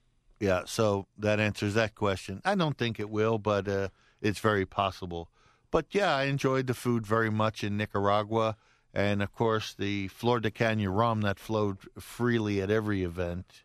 Yeah, so that answers that question. I don't think it will, but uh, it's very possible. But yeah, I enjoyed the food very much in Nicaragua. And of course, the Florida Canyon rum that flowed freely at every event,